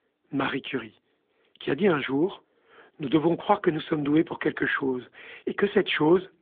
Marie Curie, qui a dit un jour ⁇ Nous devons croire que nous sommes doués pour quelque chose et que cette chose,